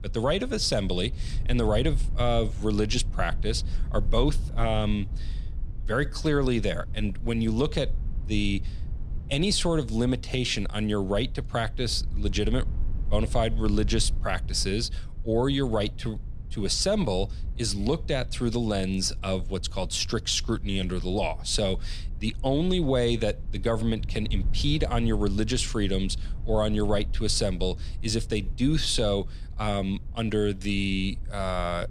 the right of assembly and the right of, of religious practice are both um, very clearly there and when you look at the any sort of limitation on your right to practice legitimate bona fide religious practices or your right to to assemble is looked at through the lens of what's called strict scrutiny under the law. So the only way that the government can impede on your religious freedoms or on your right to assemble is if they do so um, under the uh,